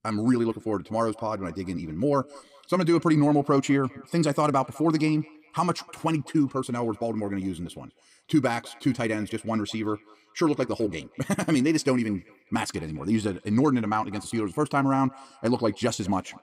I'm really looking forward to tomorrow's pod when I dig in even more. So I'm going to do a pretty normal approach here. Things I thought about before the game. How much twenty-two personnel was Baltimore going to use in this one? two backs two tight ends just one receiver sure look like the whole game i mean they just don't even mask it anymore they used an inordinate amount against the steelers the first time around it looked like just as much